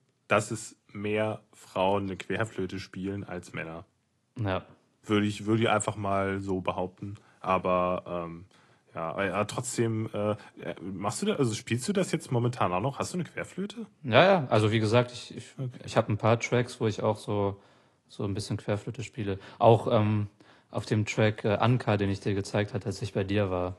dass es mehr Frauen eine Querflöte spielen als Männer. Ja. Würde ich würde einfach mal so behaupten. Aber ähm, ja, aber trotzdem, äh, machst du das, Also spielst du das jetzt momentan auch noch? Hast du eine Querflöte? Ja, ja. also wie gesagt, ich, ich, okay. ich habe ein paar Tracks, wo ich auch so so ein bisschen Querflöte spiele. Auch ähm, auf dem Track äh, Anka, den ich dir gezeigt hatte, als ich bei dir war,